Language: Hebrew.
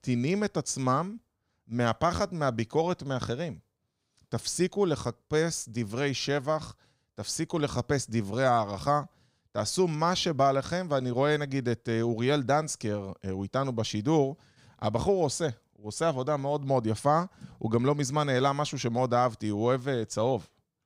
את עצמם מהפחד מהביקורת מאחרים. תפסיקו לחפש דברי שבח, תפסיקו לחפש דברי הערכה, תעשו מה שבא לכם, ואני רואה נגיד את אוריאל דנסקר, הוא איתנו בשידור, הבחור עושה, הוא עושה עבודה מאוד מאוד יפה, הוא גם לא מזמן העלה משהו שמאוד אהבתי, הוא אוהב צהוב.